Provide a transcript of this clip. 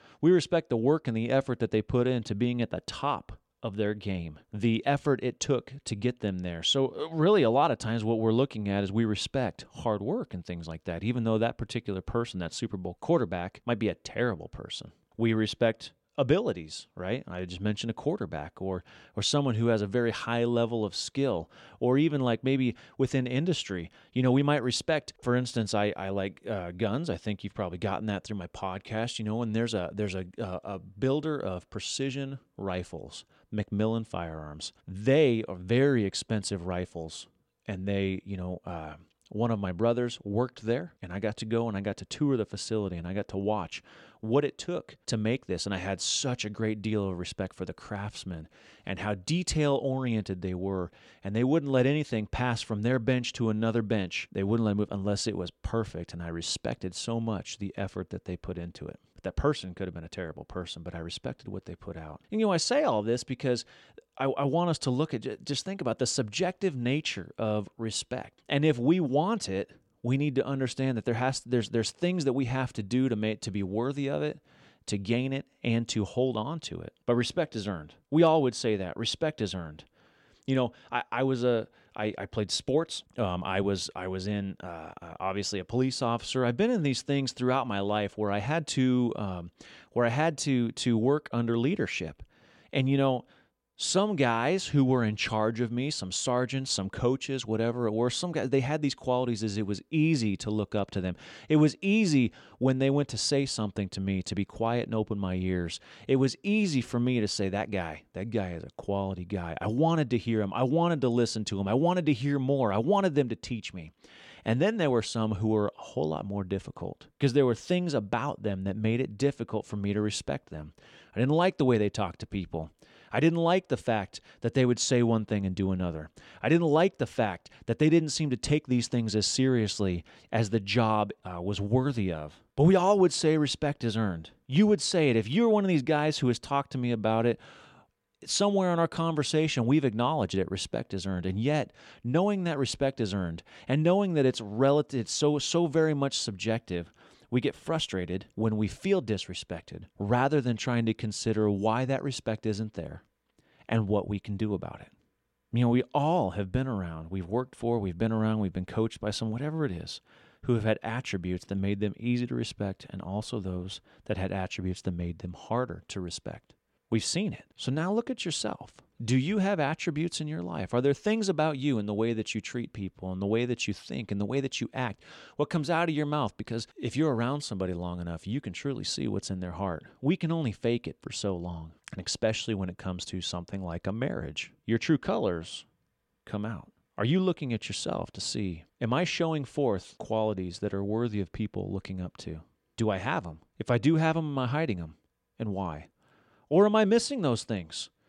we respect the work and the effort that they put into being at the top of their game, the effort it took to get them there. So, really, a lot of times what we're looking at is we respect hard work and things like that, even though that particular person, that Super Bowl quarterback, might be a terrible person. We respect Abilities, right? I just mentioned a quarterback, or or someone who has a very high level of skill, or even like maybe within industry. You know, we might respect. For instance, I, I like uh, guns. I think you've probably gotten that through my podcast. You know, and there's a there's a a, a builder of precision rifles, McMillan Firearms. They are very expensive rifles, and they, you know. Uh, one of my brothers worked there, and I got to go and I got to tour the facility and I got to watch what it took to make this. And I had such a great deal of respect for the craftsmen and how detail oriented they were. And they wouldn't let anything pass from their bench to another bench, they wouldn't let it move unless it was perfect. And I respected so much the effort that they put into it. But that person could have been a terrible person, but I respected what they put out. And you know, I say all this because. I want us to look at just think about the subjective nature of respect, and if we want it, we need to understand that there has there's there's things that we have to do to make to be worthy of it, to gain it, and to hold on to it. But respect is earned. We all would say that respect is earned. You know, I, I was a I I played sports. Um, I was I was in uh, obviously a police officer. I've been in these things throughout my life where I had to um, where I had to to work under leadership, and you know. Some guys who were in charge of me, some sergeants, some coaches, whatever it were, some guys, they had these qualities as it was easy to look up to them. It was easy when they went to say something to me to be quiet and open my ears. It was easy for me to say, That guy, that guy is a quality guy. I wanted to hear him. I wanted to listen to him. I wanted to hear more. I wanted them to teach me. And then there were some who were a whole lot more difficult because there were things about them that made it difficult for me to respect them. I didn't like the way they talked to people. I didn't like the fact that they would say one thing and do another. I didn't like the fact that they didn't seem to take these things as seriously as the job uh, was worthy of. But we all would say respect is earned. You would say it. If you're one of these guys who has talked to me about it, somewhere in our conversation, we've acknowledged it. Respect is earned. And yet, knowing that respect is earned and knowing that it's, relative, it's so, so very much subjective— we get frustrated when we feel disrespected rather than trying to consider why that respect isn't there and what we can do about it. You know, we all have been around, we've worked for, we've been around, we've been coached by some, whatever it is, who have had attributes that made them easy to respect and also those that had attributes that made them harder to respect. We've seen it. So now look at yourself. Do you have attributes in your life? Are there things about you in the way that you treat people and the way that you think and the way that you act? What comes out of your mouth? Because if you're around somebody long enough, you can truly see what's in their heart. We can only fake it for so long. And especially when it comes to something like a marriage. Your true colors come out. Are you looking at yourself to see, am I showing forth qualities that are worthy of people looking up to? Do I have them? If I do have them, am I hiding them? And why? Or am I missing those things?